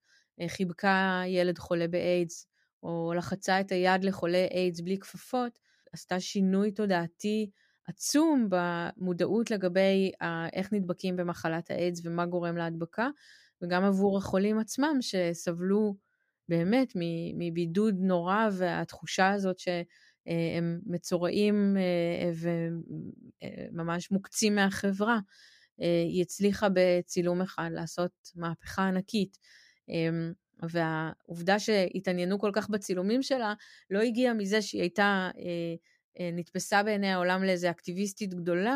חיבקה ילד חולה באיידס או לחצה את היד לחולה איידס בלי כפפות עשתה שינוי תודעתי עצום במודעות לגבי איך נדבקים במחלת האיידס ומה גורם להדבקה וגם עבור החולים עצמם שסבלו באמת מבידוד נורא והתחושה הזאת ש... הם מצורעים וממש מוקצים מהחברה. היא הצליחה בצילום אחד לעשות מהפכה ענקית. והעובדה שהתעניינו כל כך בצילומים שלה לא הגיעה מזה שהיא הייתה נתפסה בעיני העולם לאיזה אקטיביסטית גדולה,